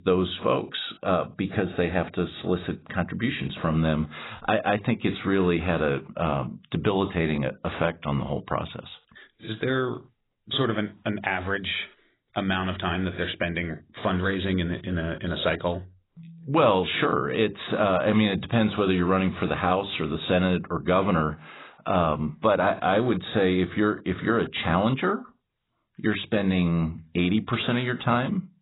those folks uh, because they have to solicit contributions from them i, I think it's really had a um, debilitating effect on the whole process is there sort of an, an average Amount of time that they're spending fundraising in in a in a cycle. Well, sure. It's uh, I mean it depends whether you're running for the house or the senate or governor. Um, but I, I would say if you're if you're a challenger, you're spending eighty percent of your time